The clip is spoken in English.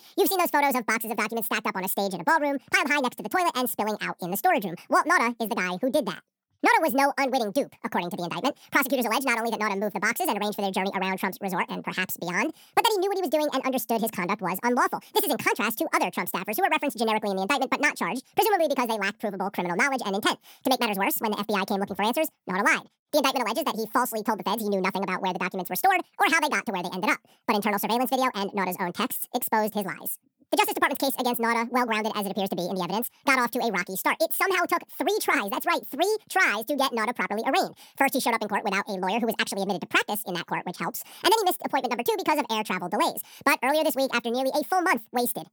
You've seen those photos of boxes of documents stacked up on a stage in a ballroom, piled high next to the toilet, and spilling out in the storage room. Walt Nauta is the guy who did that. Nauta was no unwitting dupe, according to the indictment. Prosecutors allege not only that Nauta moved the boxes and arranged for their journey around Trump's resort and perhaps beyond, but that he knew what he was doing and understood his conduct was unlawful. This is in contrast to other Trump staffers who were referenced generically in the indictment, but not charged, presumably because they lacked provable criminal knowledge and intent. To make matters worse, when the FBI came looking for answers, Nauta lied. The indictment alleges that he falsely told the feds he knew nothing about where the documents were stored or how they got to where they ended up. But internal surveillance video and Nauta's own texts exposed his lies. The Justice Department's case against Noda, well grounded as it appears to be in the evidence, got off to a rocky start. It somehow took 3 tries, that's right, 3 tries to get Noda properly arraigned. First he showed up in court without a lawyer who was actually admitted to practice in that court, which helps, and then he missed appointment number 2 because of air travel delays. But earlier this week after nearly a full month wasted